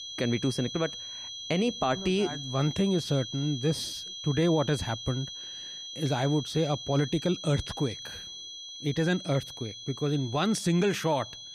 can be too cynical but any party. No, one thing is certain, this today what has happened is I would say a political earthquake. It is an earthquake because in one single shot